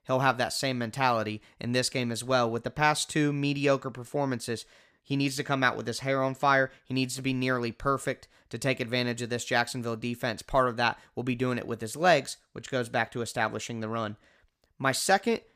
he'll have that same mentality in this game as well with the past two mediocre performances he needs to come out with his hair on fire he needs to be nearly perfect to take advantage of this jacksonville defense part of that will be doing it with his legs which goes back to establishing the run my second